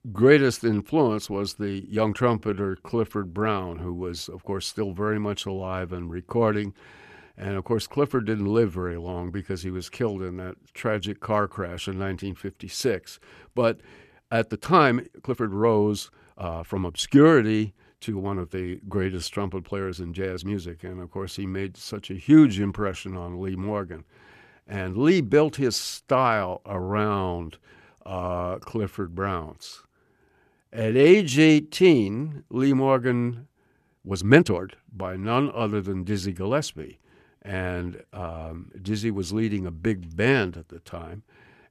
Greatest influence was the young trumpeter Clifford Brown, who was, of course, still very much alive and recording. And of course, Clifford didn't live very long because he was killed in that tragic car crash in 1956. But at the time, Clifford rose uh, from obscurity to one of the greatest trumpet players in jazz music. And of course, he made such a huge impression on Lee Morgan. And Lee built his style around. Uh, Clifford Browns. At age 18, Lee Morgan was mentored by none other than Dizzy Gillespie. And um, Dizzy was leading a big band at the time.